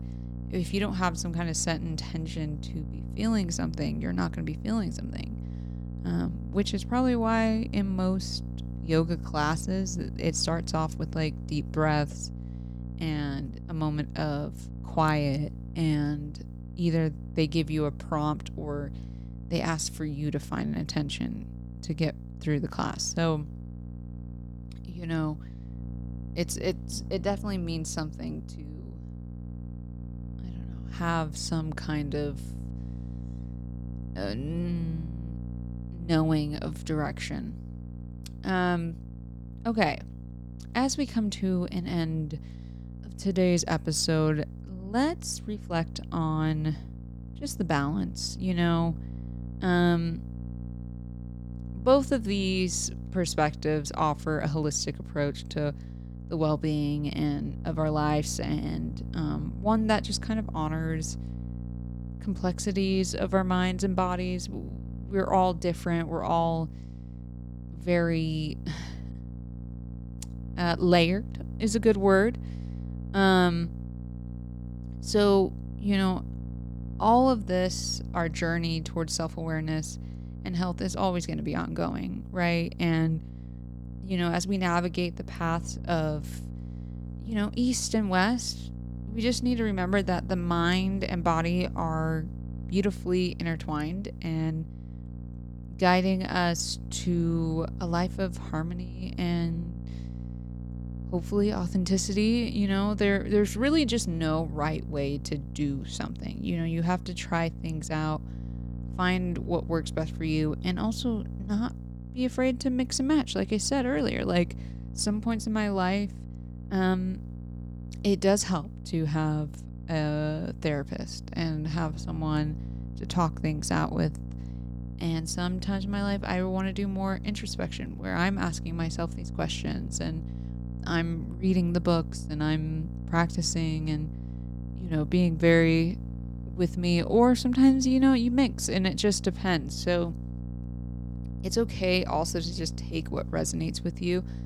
if you don't have some kind of set intention to be feeling something, you're not going to be feeling something, um, which is probably why in most yoga classes it starts off with like deep breaths and a moment of quiet and either they give you a prompt or they ask for you to find an attention to get through the class so you know it's it's it definitely means something to i don't know have some kind of uh, knowing of direction um, okay, as we come to an end of today's episode, let's reflect on just the balance, you know, Um both of these perspectives offer a holistic approach to the well-being and of our lives, and um, one that just kind of honors complexities of our minds and bodies. We're all different, We're all, very uh, layered is a good word. Um, so, you know, all of this, our journey towards self awareness and health is always going to be ongoing, right? And, you know, as we navigate the paths of, you know, East and West, we just need to remember that the mind and body are beautifully intertwined and guiding us to a life of harmony and hopefully authenticity you know there there's really just no right way to do something you know you have to try things out find what works best for you and also not be afraid to mix and match like i said earlier like some points in my life um it does help to have a therapist and have someone to talk things out with and sometimes in my life, I want to do more introspection where I'm asking myself these questions and I'm reading the books and I'm practicing and, you know, being very with me. Or sometimes, you know, you mix and it just depends. So it's okay also to just take what resonates with you